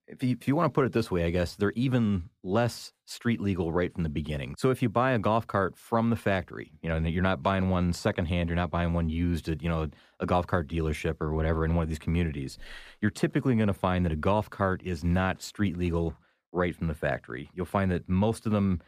if you, you want to put it this way, I guess they're even less street legal right from the beginning. So if you buy a golf cart from the factory, you know, and you're not buying one secondhand, you're not buying one used at, you know, a golf cart dealership or whatever in one of these communities, you're typically going to find that a golf cart is not street legal right from the factory. You'll find that most of them